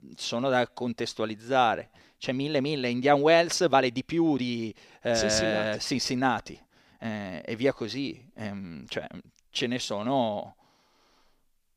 sono da contestualizzare c'è mille mille Indian Wells vale di più di Cincinnati eh... e... e via così ehm, cioè ce ne sono.